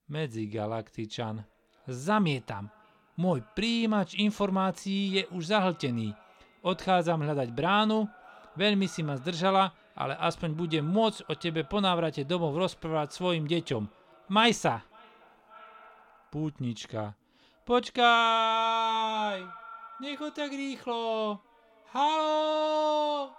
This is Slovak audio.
Medzi galaktičan. Zamietam. Môj príjimač informácií je už zahltený. Odchádzam hľadať bránu. Veľmi si ma zdržala, ale aspoň bude môcť o tebe po návrate domov rozprávať svojim deťom. Maj sa! Pútnička. Počkaj! Nechod tak rýchlo! Haló!